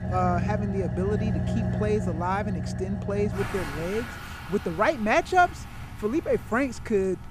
uh, having the ability to keep plays alive and extend plays with their legs with the right matchups, Felipe Franks could